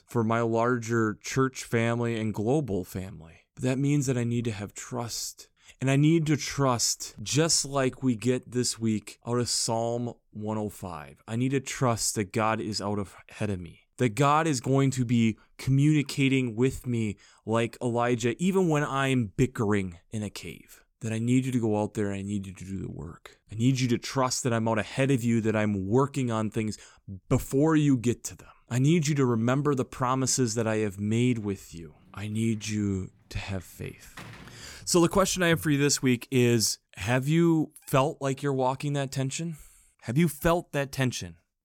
for my larger church family and global family. That means that I need to have trust and I need to trust just like we get this week out of Psalm 105. I need to trust that God is out ahead of me. That God is going to be communicating with me like Elijah, even when I'm bickering in a cave. That I need you to go out there and I need you to do the work. I need you to trust that I'm out ahead of you, that I'm working on things before you get to them. I need you to remember the promises that I have made with you. I need you to have faith. So the question I have for you this week is, have you felt like you're walking that tension? Have you felt that tension?